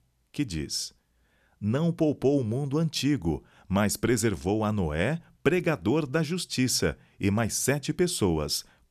que diz: Não poupou o mundo antigo, mas preservou a Noé, pregador da justiça, e mais sete pessoas,